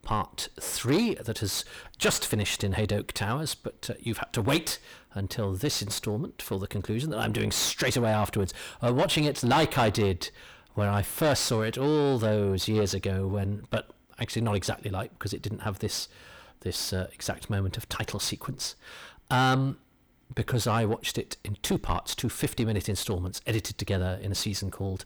part three that has just finished in Haydock Towers, but uh, you've had to wait until this installment for the conclusion that I'm doing straight away afterwards. Uh, watching it like I did when i first saw it all those years ago when but actually not exactly like because it didn't have this this uh, exact moment of title sequence um because i watched it in two parts two 50 minute instalments edited together in a season called